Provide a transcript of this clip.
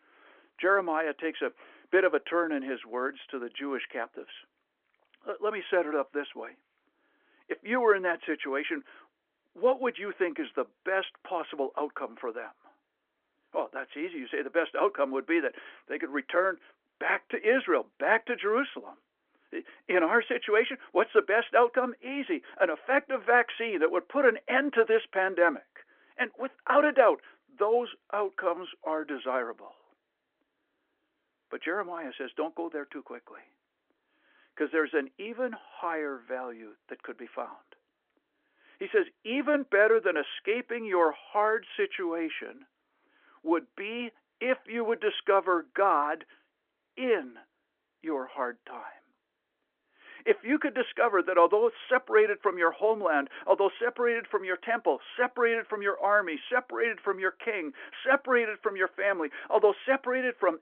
Jeremiah takes a bit of a turn in his words to the Jewish captives. Let me set it up this way If you were in that situation, what would you think is the best possible outcome for them? Well, oh, that's easy. You say the best outcome would be that they could return back to Israel, back to Jerusalem. In our situation, what's the best outcome? Easy, an effective vaccine that would put an end to this pandemic. And without a doubt, those outcomes are desirable. But Jeremiah says, don't go there too quickly, because there's an even higher value that could be found. He says, even better than escaping your hard situation would be if you would discover God in your hard time. If you could discover that although separated from your homeland, although separated from your temple, separated from your army, separated from your king, separated from your family, although separated from